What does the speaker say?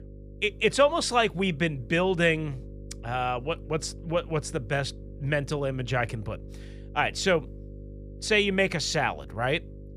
It, it's almost like we've been building. Uh, what, what's what, what's the best mental image I can put? All right. So, say you make a salad, right?